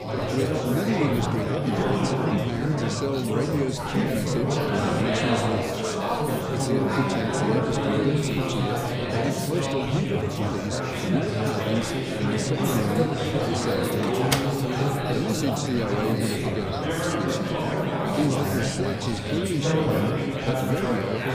with many industry heavyweights on hand to sell radio's key message to our nation's leaders. It's the only chance the industry gets each year to have close to 100 pollies from all parties in the same room at the same time. The message CRA wanted to get across this year is that research has clearly shown that radio